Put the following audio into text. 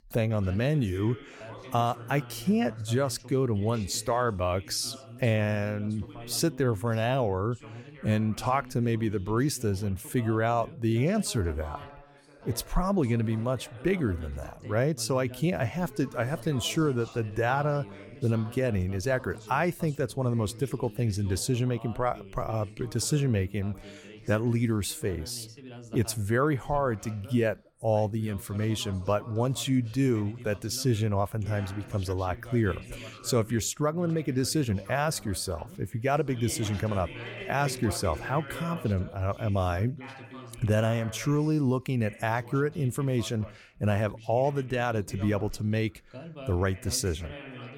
thing on the menu uh, I can't just go to one Starbucks and sit there for an hour and talk to maybe the baristas and figure out the answer to that. It's probably going to be much bigger than that, right? So I can I have to I have to ensure that the data that I'm getting is accurate. I think that's one of the most difficult things in decision making uh, decision making that leaders face. It's very hard to get all the information, but once you do, that decision oftentimes becomes a lot clearer. So, if you're struggling to make a decision, ask yourself if you got a big decision coming up, ask yourself, How confident am I that I am truly looking at accurate information and I have all the data to be able to make the right decision?